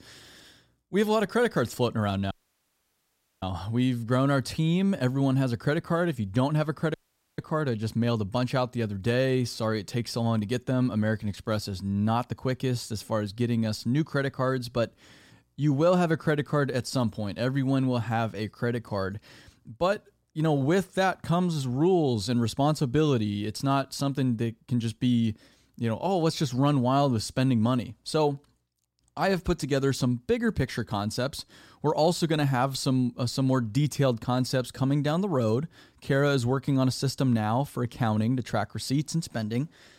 we have a lot of credit cards floating around now. We've grown our team, everyone has a credit card. If you don't have a credit card, I just mailed a bunch out the other day. Sorry it takes so long to get them. American Express is not the quickest as far as getting us new credit cards, but you will have a credit card at some point. Everyone will have a credit card. But, you know, with that comes rules and responsibility. It's not something that can just be you know, oh, let's just run wild with spending money. So, I have put together some bigger picture concepts. We're also going to have some uh, some more detailed concepts coming down the road. Kara is working on a system now for accounting to track receipts and spending.